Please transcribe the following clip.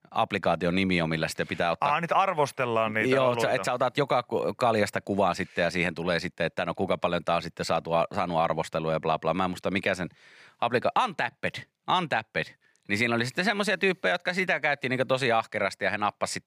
applikaation nimi on, millä sitten pitää ottaa. Ah, nyt arvostellaan niitä. Joo, että sä, otat joka kaljasta kuvaa sitten ja siihen tulee sitten, että no kuka paljon tämä on sitten saatu, saanut arvostelua ja bla bla. Mä en muista, mikä sen applikaatio, untapped, untapped. Niin siinä oli sitten semmoisia tyyppejä, jotka sitä käytti niin tosi ahkerasti ja hän nappasi